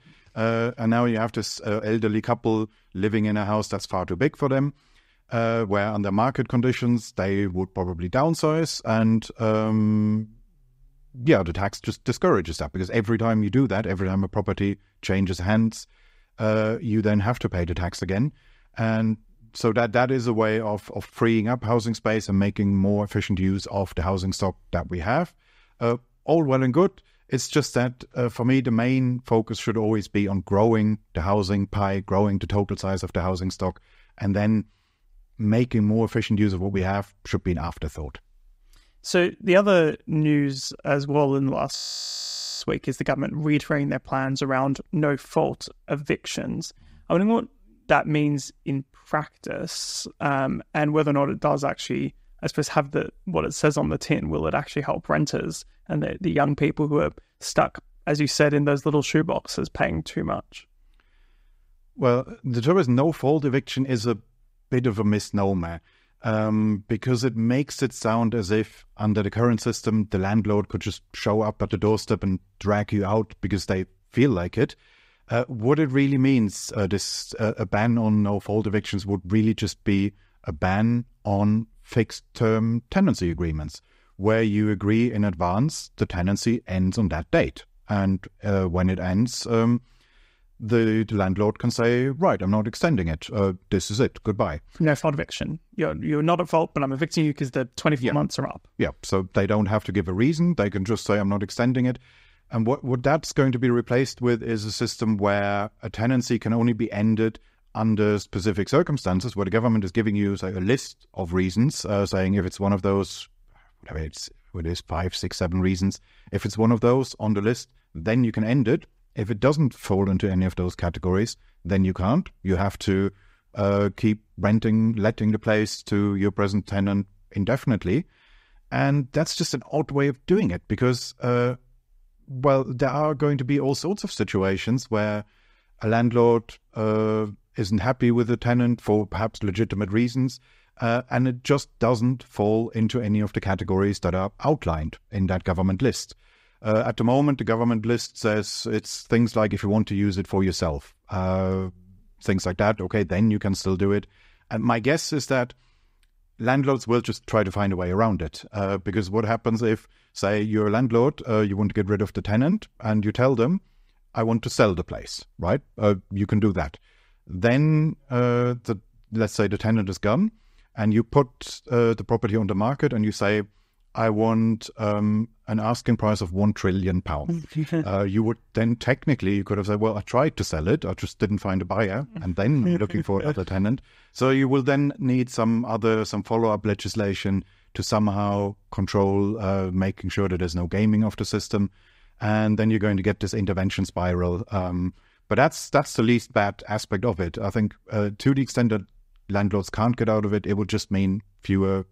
uh, and now you have this uh, elderly couple living in a house that's far too big for them. Uh, where, under market conditions, they would probably downsize. And um, yeah, the tax just discourages that because every time you do that, every time a property changes hands, uh, you then have to pay the tax again. And so that that is a way of, of freeing up housing space and making more efficient use of the housing stock that we have. Uh, all well and good. It's just that uh, for me, the main focus should always be on growing the housing pie, growing the total size of the housing stock, and then. Making more efficient use of what we have should be an afterthought. So, the other news as well in the last week is the government reiterating their plans around no fault evictions. I wonder what that means in practice um, and whether or not it does actually, I suppose, have the, what it says on the tin. Will it actually help renters and the, the young people who are stuck, as you said, in those little shoeboxes paying too much? Well, the term is no fault eviction is a bit of a misnomer. Um, because it makes it sound as if under the current system, the landlord could just show up at the doorstep and drag you out because they feel like it. Uh, what it really means uh, this uh, a ban on no fault evictions would really just be a ban on fixed term tenancy agreements where you agree in advance, the tenancy ends on that date and uh, when it ends, um, the, the landlord can say, Right, I'm not extending it. Uh, this is it. Goodbye. No fault eviction. You're, you're not at fault, but I'm evicting you because the 24 yeah. months are up. Yeah. So they don't have to give a reason. They can just say, I'm not extending it. And what, what that's going to be replaced with is a system where a tenancy can only be ended under specific circumstances, where the government is giving you, say, a list of reasons, uh, saying, If it's one of those, whatever it what is, five, six, seven reasons, if it's one of those on the list, then you can end it. If it doesn't fall into any of those categories, then you can't. You have to uh, keep renting, letting the place to your present tenant indefinitely. And that's just an odd way of doing it because, uh, well, there are going to be all sorts of situations where a landlord uh, isn't happy with the tenant for perhaps legitimate reasons, uh, and it just doesn't fall into any of the categories that are outlined in that government list. Uh, at the moment, the government list says it's things like if you want to use it for yourself, uh, things like that, okay, then you can still do it. And my guess is that landlords will just try to find a way around it. Uh, because what happens if, say, you're a landlord, uh, you want to get rid of the tenant, and you tell them, I want to sell the place, right? Uh, you can do that. Then, uh, the, let's say, the tenant is gone, and you put uh, the property on the market, and you say, I want um, an asking price of one trillion pounds. uh, you would then technically you could have said, "Well, I tried to sell it. I just didn't find a buyer, and then I'm looking for another tenant." So you will then need some other some follow up legislation to somehow control, uh, making sure that there's no gaming of the system, and then you're going to get this intervention spiral. Um, but that's that's the least bad aspect of it. I think uh, to the extent that. Landlords can't get out of it. It will just mean fewer